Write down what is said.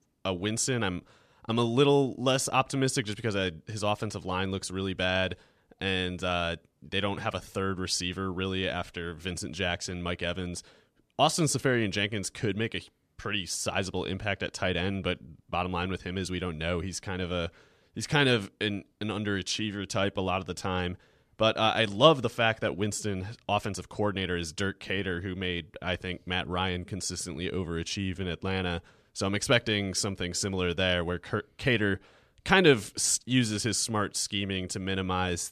a Winston, I'm I'm a little less optimistic just because I, his offensive line looks really bad and uh, they don't have a third receiver really after Vincent Jackson, Mike Evans. Austin Safari and Jenkins could make a pretty sizable impact at tight end, but bottom line with him is we don't know. He's kind of a he's kind of an, an underachiever type a lot of the time. But uh, I love the fact that Winston's offensive coordinator is Dirk Cater, who made I think Matt Ryan consistently overachieve in Atlanta so I'm expecting something similar there, where Cater kind of uses his smart scheming to minimize